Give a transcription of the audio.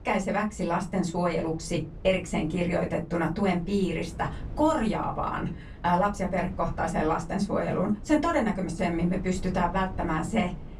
lastensuojeluksi erikseen kirjoitettuna tuen piiristä korjaavaan lapsia ja lastensuojeluun, sen todennäköisemmin me pystytään välttämään se,